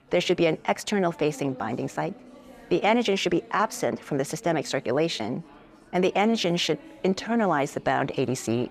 there should be an external facing binding site, the antigen should be absent from the systemic circulation, and the antigen should internalize the bound ADC